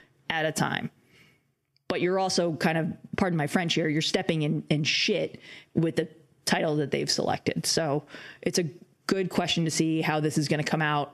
at a time. But you're also kind of, pardon my French here, you're stepping in, in shit. With the title that they've selected, so it's a good question to see how this is going to come out.